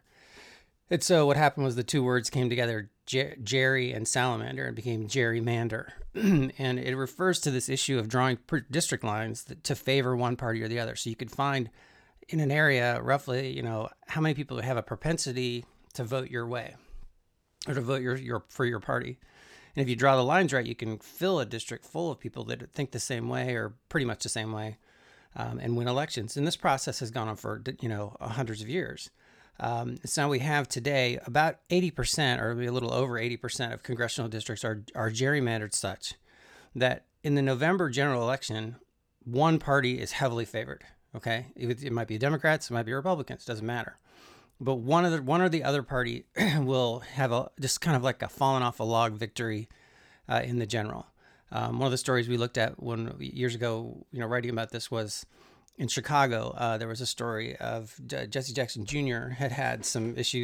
and so what happened was the two words came together ger- jerry and salamander and became gerrymander and it refers to this issue of drawing pre- district lines that, to favor one party or the other so you could find in an area roughly you know how many people have a propensity to vote your way or to vote your, your, for your party and if you draw the lines right you can fill a district full of people that think the same way or pretty much the same way um, and win elections, and this process has gone on for you know hundreds of years. Um, so now we have today about eighty percent, or a little over eighty percent, of congressional districts are, are gerrymandered such that in the November general election, one party is heavily favored. Okay, it, it might be Democrats, it might be Republicans. Doesn't matter. But one of one or the other party will have a just kind of like a fallen off a log victory uh, in the general. Um, one of the stories we looked at when, years ago, you know, writing about this was in Chicago, uh, there was a story of J- Jesse Jackson Jr. had had some